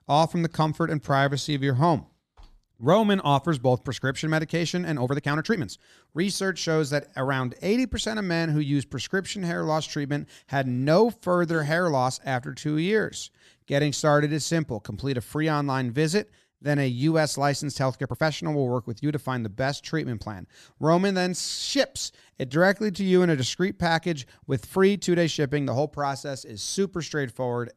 all from the comfort and privacy of your home. Roman offers both prescription medication and over the counter treatments. Research shows that around 80% of men who use prescription hair loss treatment had no further hair loss after two years. Getting started is simple complete a free online visit, then a U.S. licensed healthcare professional will work with you to find the best treatment plan. Roman then ships it directly to you in a discreet package with free two day shipping. The whole process is super straightforward